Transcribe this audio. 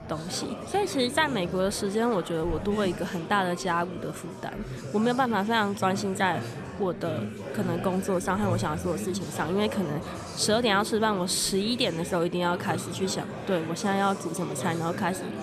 东西。所以其实，在美国的时间，我觉得我多了一个很大的家务的负担，我没有办法非常专心在我的。可能工作上和我想要做的事情上，因为可能十二点要吃饭，我十一点的时候一定要开始去想，对我现在要煮什么菜，然后开始